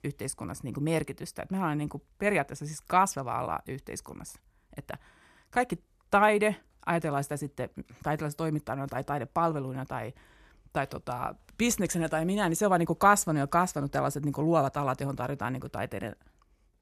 yhteiskunnassa niin kuin merkitystä. Että me on niin periaatteessa siis kasvava ala yhteiskunnassa. Että kaikki taide, ajatellaan sitä sitten taiteellisen toimittajana tai taidepalveluina tai, tai tota, tai minä, niin se on vaan niin kuin kasvanut ja kasvanut tällaiset niin kuin luovat alat, johon tarvitaan niin taiteiden